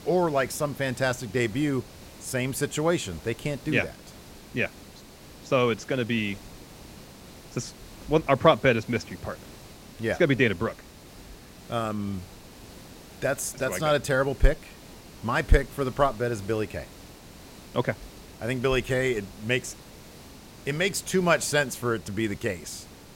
or like some fantastic debut, same situation. They can't do yeah. that. Yeah. So it's going to be. Well, our prop bet is mystery partner. Yeah, it's got to be Dana Brooke. Um, that's that's, that's not a terrible pick. My pick for the prop bet is Billy Kay. Okay, I think Billy Kay. It makes it makes too much sense for it to be the case.